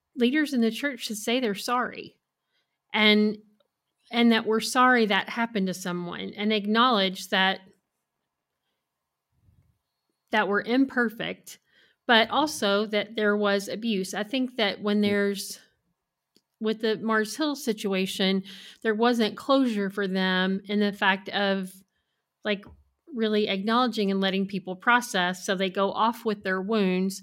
leaders in the church should say they're sorry and and that we're sorry that happened to someone and acknowledge that that we're imperfect but also that there was abuse i think that when there's with the mars hill situation there wasn't closure for them in the fact of like really acknowledging and letting people process so they go off with their wounds